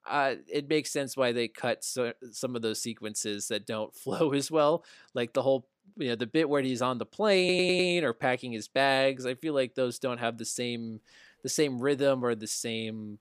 uh, it makes sense why they cut so, some of those sequences that don't flow as well. Like the whole, you know, the bit where he's on the plane or packing his bags. I feel like those don't have the same the same rhythm or the same